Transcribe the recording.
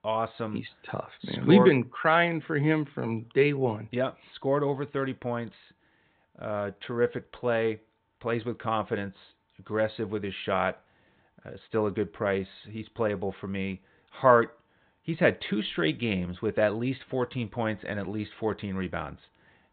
awesome. He's tough, man. Scored... We've been crying for him from day one. Yep. Scored over 30 points. Uh, terrific play plays with confidence, aggressive with his shot, uh, still a good price. He's playable for me. Hart, he's had two straight games with at least 14 points and at least 14 rebounds.